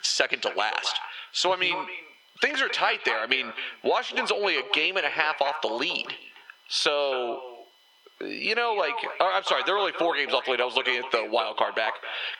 second to last. So, I mean, things are tight there. I mean, Washington's only a game and a half off the lead, so, you know, like, or, I'm sorry, they're only four games off the lead. I was looking at the wild card back,